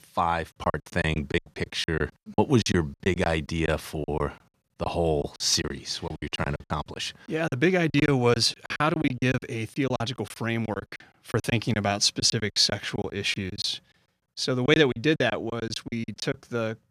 five part thing, big picture. What was your big idea for the whole series? What were you trying to accomplish? Yeah, the big idea was how do we give a theological framework? For thinking about specific sexual issues. So, the way that we did that was we took the